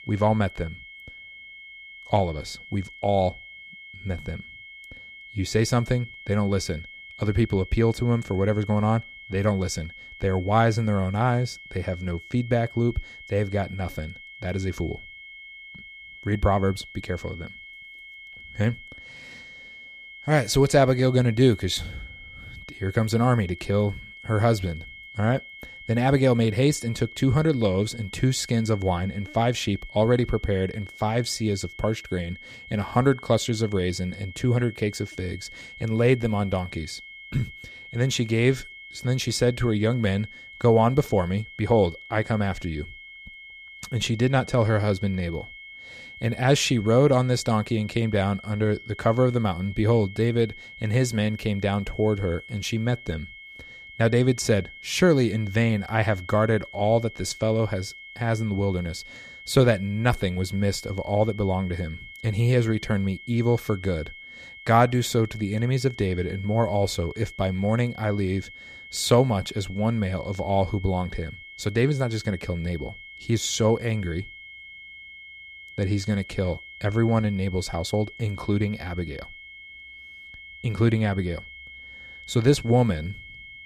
we've all met them all of us we've all met them you say something, they don't listen. Other people appeal to them for whatever's going on, they don't listen. They are wise in their own eyes. They have no feedback loop. They've got nothing. That is a fool. Read Proverbs, be careful of them. Okay? All right, so what's Abigail going to do? Because here comes an army to kill her husband. All right? Then Abigail made haste and took 200 loaves and two skins of wine and five sheep already prepared and five seas of parched grain and a hundred clusters of raisin and 200 cakes of figs and laid them on donkeys. and then she gave, and then she said to her young men, go on before me, behold, I come after you. And she did not tell her husband Nabal. And as she rode on this donkey and came down under the cover of the mountain, behold, David and his men came down toward her and she met them. Now David said, "Surely in vain I have guarded all that this fellow has, has in the wilderness, so that nothing was missed of all that belonged to him, and he has returned me evil for good. God do so to the enemies of David, and more also, if by morning I leave, so much as one male of all who belong to him." So David's not just going to kill Nabal; he is so angry that he's going to kill everyone in Nabal's household, including Abigail, including Abigail. So this woman